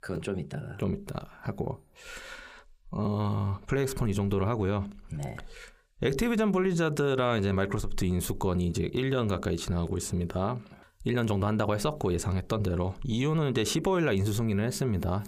그건 좀 이따가. 좀 이따 하고 어, 플엑스폰이 정도로 하고요. 네. 액티비전 블리자드랑 이제 마이크로소프트 인수 권이 이제 1년 가까이 지나고 있습니다. 1년 정도 한다고 했었고 예상했던 대로 이유는 이제 15일 날 인수 승인을 했습니다.